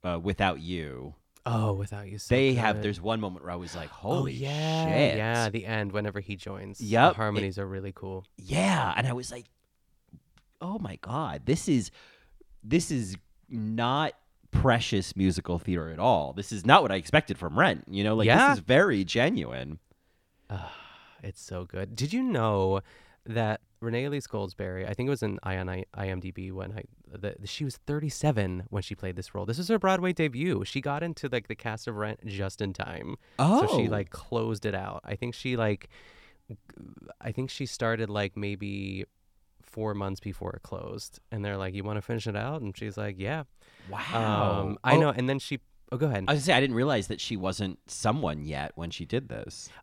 without you. Oh, without you. So they good. have. There's one moment where I was like, holy oh, yeah. shit. yeah. The end. Whenever he joins, yeah, harmonies it, are really cool. Yeah, and I was like, oh my god, this is this is not precious musical theater at all. This is not what I expected from Rent. You know, like yeah. this is very genuine. Uh, it's so good. Did you know that? Renee Elise Goldsberry. I think it was in IMDb when I... The, she was 37 when she played this role. This is her Broadway debut. She got into, like, the, the cast of Rent just in time. Oh. So she, like, closed it out. I think she, like... I think she started, like, maybe four months before it closed. And they're like, you want to finish it out? And she's like, yeah. Wow. Um, oh. I know. And then she... Oh, go ahead. I was going say I didn't realize that she wasn't someone yet when she did this.